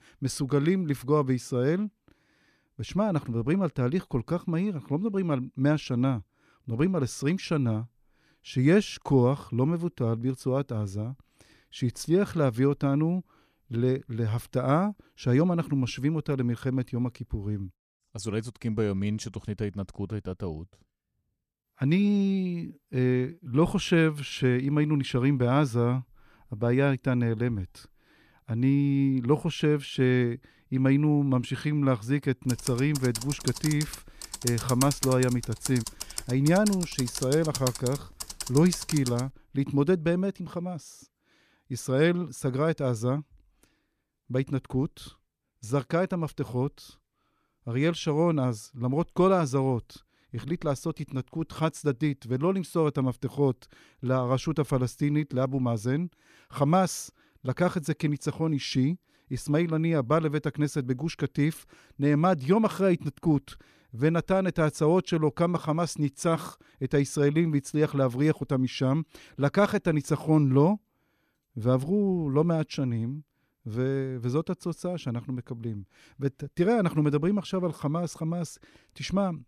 מסוגלים לפגוע בישראל? ושמע, אנחנו מדברים על תהליך כל כך מהיר, אנחנו לא מדברים על 100 שנה, אנחנו מדברים על 20 שנה. שיש כוח לא מבוטל ברצועת עזה שהצליח להביא אותנו להפתעה שהיום אנחנו משווים אותה למלחמת יום הכיפורים. אז אולי צודקים בימין שתוכנית ההתנתקות הייתה טעות? אני לא חושב שאם היינו נשארים בעזה הבעיה הייתה נעלמת. אני לא חושב שאם היינו ממשיכים להחזיק את נצרים ואת גוש קטיף, חמאס לא היה מתעצים. העניין הוא שישראל אחר כך לא השכילה להתמודד באמת עם חמאס. ישראל סגרה את עזה בהתנתקות, זרקה את המפתחות. אריאל שרון אז, למרות כל האזהרות, החליט לעשות התנתקות חד צדדית ולא למסור את המפתחות לרשות הפלסטינית, לאבו מאזן. חמאס לקח את זה כניצחון אישי. אסמעיל הני, בא לבית הכנסת בגוש קטיף, נעמד יום אחרי ההתנתקות ונתן את ההצעות שלו כמה חמאס ניצח את הישראלים והצליח להבריח אותם משם. לקח את הניצחון לו, ועברו לא מעט שנים, ו... וזאת התוצאה שאנחנו מקבלים. ותראה, ות... אנחנו מדברים עכשיו על חמאס, חמאס, תשמע,